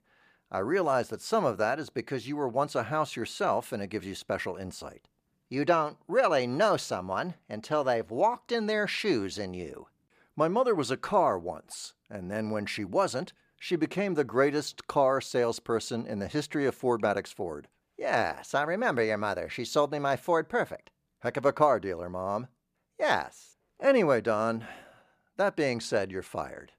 I realize that some of that is because you were once a house yourself, and it gives you special insight. You don't really know someone until they've walked in their shoes in you. My mother was a car once, and then when she wasn't, she became the greatest car salesperson in the history of Ford Maddox Ford. Yes, I remember your mother. She sold me my Ford Perfect. Heck of a car dealer, Mom. Yes. Anyway, Don, that being said, you're fired.